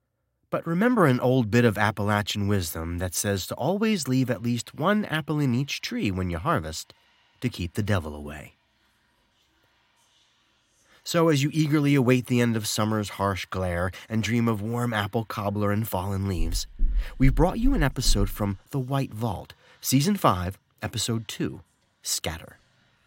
But remember an old bit of Appalachian wisdom that says to always leave at least one apple in each tree when you harvest to keep the devil away. So, as you eagerly await the end of summer's harsh glare and dream of warm apple cobbler and fallen leaves, we've brought you an episode from The White Vault, Season 5, Episode 2 Scatter.